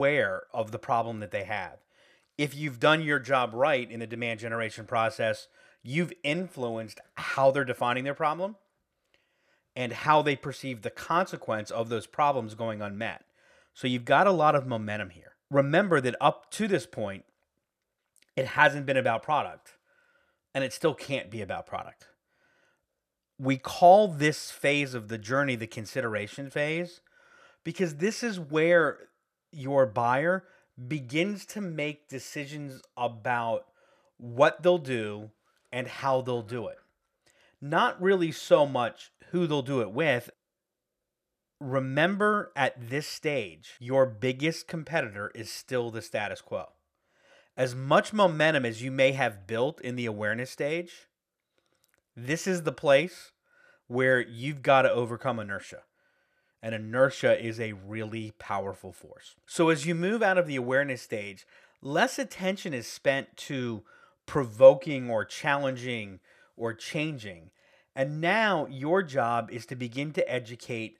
of the problem that they have. If you've done your job right in the demand generation process, you've influenced how they're defining their problem and how they perceive the consequence of those problems going unmet. So you've got a lot of momentum here. Remember that up to this point, it hasn't been about product and it still can't be about product. We call this phase of the journey the consideration phase because this is where your buyer. Begins to make decisions about what they'll do and how they'll do it. Not really so much who they'll do it with. Remember at this stage, your biggest competitor is still the status quo. As much momentum as you may have built in the awareness stage, this is the place where you've got to overcome inertia and inertia is a really powerful force. So as you move out of the awareness stage, less attention is spent to provoking or challenging or changing. And now your job is to begin to educate